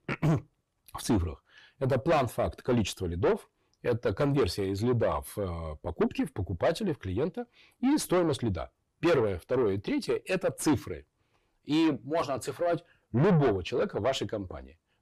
в цифрах. Это план, факт, количество лидов это конверсия из лида в покупки, в покупателей, в клиента и стоимость лида. Первое, второе и третье – это цифры. И можно оцифровать любого человека в вашей компании.